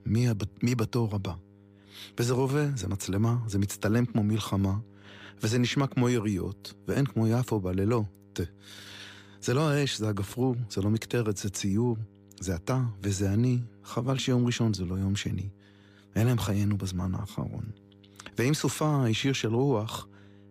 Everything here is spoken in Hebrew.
מי בתור הבא. וזה רובה, זה מצלמה, זה מצטלם כמו מלחמה. וזה נשמע כמו יריות, ואין כמו יפו בלילות. זה לא האש, זה הגפרור, זה לא מקטרת, זה ציור, זה אתה וזה אני. חבל שיום ראשון זה לא יום שני. אלה הם חיינו בזמן האחרון. ואם סופה היא שיר של